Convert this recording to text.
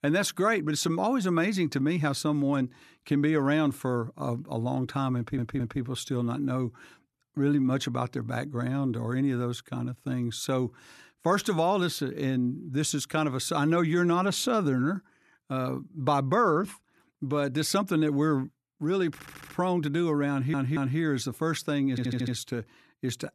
And that's great, but it's always amazing to me how someone can be around for a, a long time and people still not know really much about their background or any of those kind of things. So, first of all, this and this is kind of a—I know you're not a Southerner uh, by birth, but it's something that we're really prone to do around here. Is the first thing is to is to